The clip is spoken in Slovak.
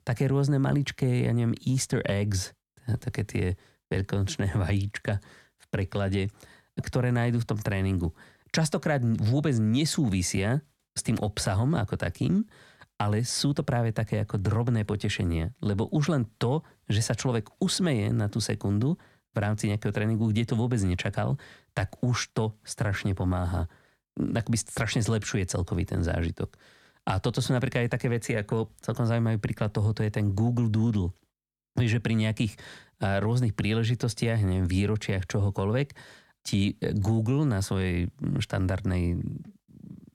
také, rôzne maličké, ja neviem, Easter eggs, také tie veľkonočné vajíčka v preklade, ktoré nájdú v tom tréningu. Častokrát vôbec nesúvisia s tým obsahom ako takým, ale sú to práve také ako drobné potešenie. Lebo už len to, že sa človek usmeje na tú sekundu, v rámci nejakého tréningu, kde to vôbec nečakal, tak už to strašne pomáha. Tak strašne zlepšuje celkový ten zážitok. A toto sú napríklad aj také veci, ako celkom zaujímavý príklad toho, je ten Google Doodle. že pri nejakých rôznych príležitostiach, neviem, výročiach čohokoľvek, ti Google na svojej štandardnej